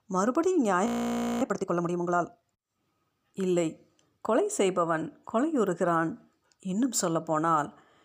மறுபடியும் நியாயப்படுத்திக் கொள்ள முடியும் உங்களால் இல்லை கொலை செய்பவன் கொலை இன்னும் சொல்லப்போனால்